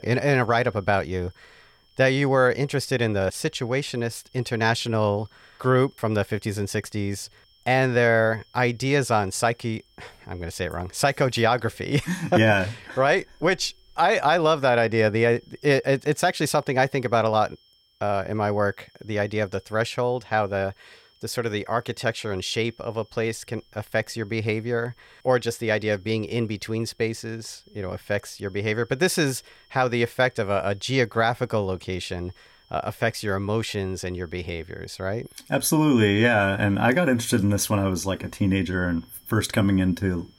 in, in a write up about you, that you were interested in the Situationist International group from the 50s and 60s and their ideas on psyche. I'm going to say it wrong psychogeography. yeah. right? Which. I, I love that idea the it, it's actually something I think about a lot uh, in my work the idea of the threshold how the the sort of the architecture and shape of a place can affects your behavior or just the idea of being in between spaces you know affects your behavior but this is how the effect of a, a geographical location uh, affects your emotions and your behaviors right absolutely yeah and I got interested in this when I was like a teenager and first coming into